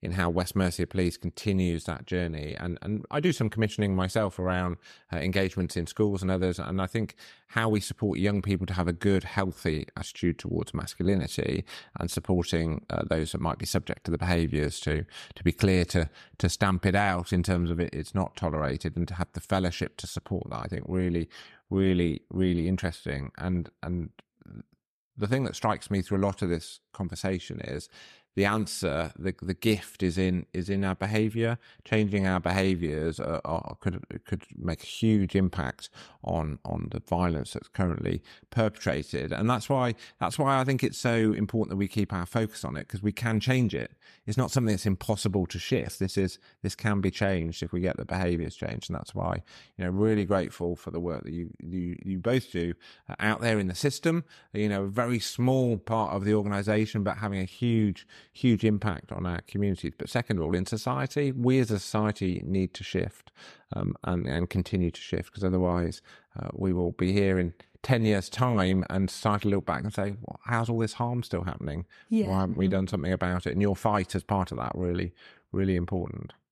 in how West Mercia Police continues that journey and and I do some commissioning myself around uh, engagements in schools and others and I think how we support young people to have a good healthy attitude towards masculinity and supporting uh, those that might be subject to the behaviors to to be clear to to stamp it out in terms of it it's not tolerated and to have the fellowship to support that i think really really really interesting and and the thing that strikes me through a lot of this conversation is the answer the the gift is in is in our behavior changing our behaviors are, are, could could make a huge impact on on the violence that's currently perpetrated and that's why that's why i think it's so important that we keep our focus on it because we can change it it's not something that's impossible to shift this is this can be changed if we get the behaviors changed and that's why you know really grateful for the work that you you you both do out there in the system you know a very small part of the organization but having a huge huge impact on our communities but second of all in society we as a society need to shift um, and, and continue to shift because otherwise uh, we will be here in 10 years time and start to look back and say well how's all this harm still happening yeah. why haven't mm-hmm. we done something about it and your fight as part of that really really important